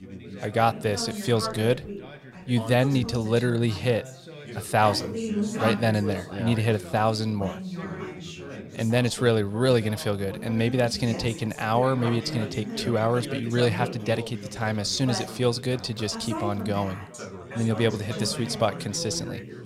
i got this it feels good you then need to literally hit a thousand right then and there yeah. you need to hit a thousand more and then it's really, really going to feel good. and maybe that's going to take an hour, maybe it's going to take two hours, but you really have to dedicate the time as soon as it feels good to just keep on going, and then you'll be able to hit the sweet spot consistently.